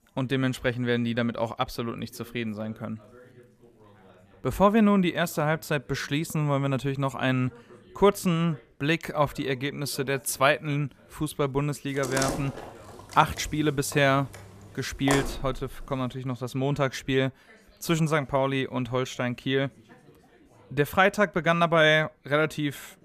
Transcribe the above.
Und dementsprechend werden die damit auch absolut nicht zufrieden sein können. Bevor wir nun die erste Halbzeit beschließen, wollen wir natürlich noch einen kurzen. Blick auf die Ergebnisse der zweiten Fußball-Bundesliga werfen. Acht Spiele bisher gespielt. Heute kommt natürlich noch das Montagsspiel zwischen St. Pauli und Holstein-Kiel. Der Freitag begann dabei relativ